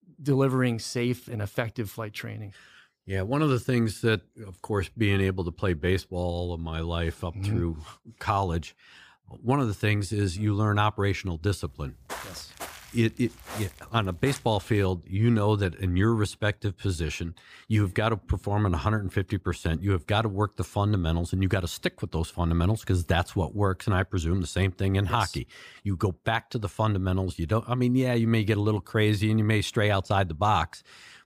delivering safe and effective flight training. Yeah, one of the things that, of course, being able to play baseball all of my life up mm. through college, one of the things is you learn operational discipline. Yes, it, it, it, on a baseball field, you know that in your respective position, you have got to perform at one hundred and fifty percent. You have got to work the fundamentals, and you got to stick with those fundamentals because that's what works. And I presume the same thing in yes. hockey. You go back to the fundamentals. You don't. I mean, yeah, you may get a little crazy, and you may stray outside the box